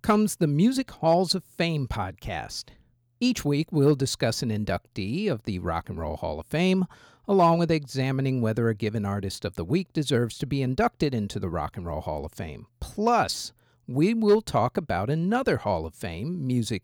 comes the Music Halls of Fame Podcast. Each week, we'll discuss an inductee of the Rock and Roll Hall of Fame, along with examining whether a given artist of the week deserves to be inducted into the Rock and Roll Hall of Fame. Plus, we will talk about another Hall of Fame,